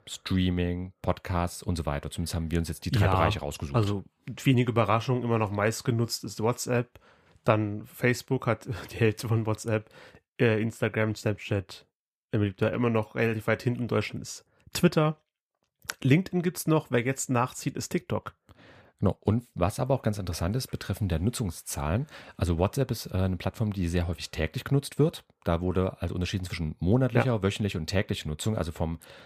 Streaming, Podcasts und so weiter. Zumindest haben wir uns jetzt die drei ja, Bereiche rausgesucht. Also, wenige Überraschungen: immer noch meist genutzt ist WhatsApp. Dann Facebook hat die Hälfte von WhatsApp, Instagram, Snapchat. Immer noch relativ weit hinten in Deutschland ist Twitter. LinkedIn gibt es noch. Wer jetzt nachzieht, ist TikTok. Genau. Und was aber auch ganz interessant ist, betreffend der Nutzungszahlen. Also WhatsApp ist eine Plattform, die sehr häufig täglich genutzt wird. Da wurde also Unterschieden zwischen monatlicher, ja. wöchentlicher und täglicher Nutzung, also vom